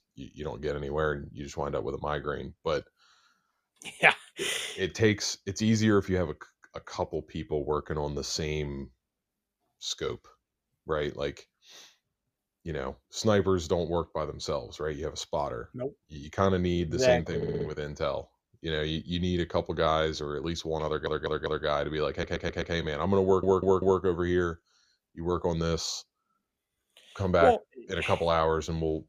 you, you don't get anywhere and you just wind up with a migraine. But yeah, it takes it's easier if you have a, a couple people working on the same scope, right? Like you know, snipers don't work by themselves, right? You have a spotter, nope, you kind of need the exactly. same thing with Intel, you know, you, you need a couple guys or at least one other guy to be like, hey man, I'm gonna work over here. You work on this, come back well, in a couple hours, and we'll